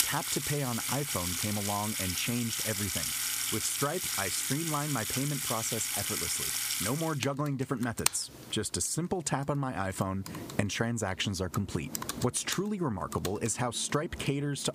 Tap to Pay on iPhone came along and changed everything. With Stripe, I streamlined my payment process effortlessly. No more juggling different methods. Just a simple tap on my iPhone, and transactions are complete. What's truly remarkable is how Stripe caters to